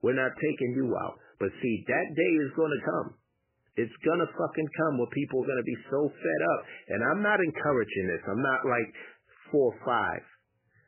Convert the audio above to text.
We're not taking you out. But see, that day is going to come. It's going to fucking come where people are going to be so fed up. And I'm not encouraging this. I'm not like four or five.